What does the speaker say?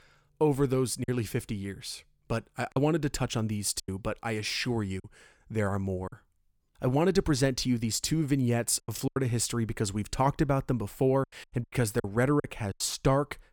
over those nearly 50 years. But I-, I wanted to touch on these two, but I assure you there are more. I wanted to present to you these two vignettes of Florida history because we've talked about them before and because their rhetoric has stark